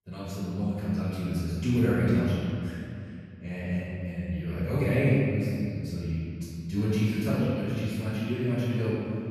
then all of a sudden the woman comes up to you and says, "Do whatever he tells you." and, and and you're like, "Okay, who's?" And so you do what Jesus tells you. What does Jesus want you to do? He wants you to go